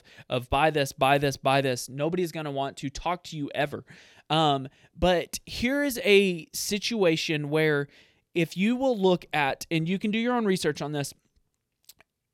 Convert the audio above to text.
of buy this buy this buy this nobody's going to want to talk to you ever um, but here is a situation where if you will look at and you can do your own research on this